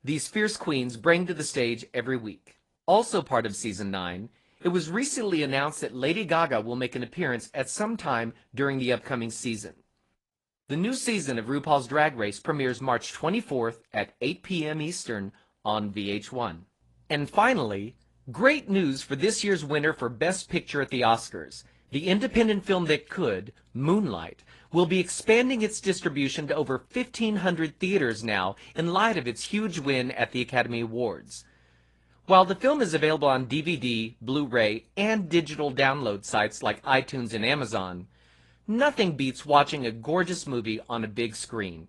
these fierce queens bring to the stage every week. Also part of season 9, it was recently announced that Lady Gaga will make an appearance at some time during the upcoming season. The new season of RuPaul's Drag Race premieres March 24th at 8 p.m. Eastern on VH1. And finally, great news for this year's winner for Best Picture at the Oscars. The independent film that could, Moonlight, will be expanding its distribution to over 1,500 theaters now in light of its huge win at the Academy Awards. While the film is available on DVD, Blu ray, and digital download sites like iTunes and Amazon, nothing beats watching a gorgeous movie on a big screen.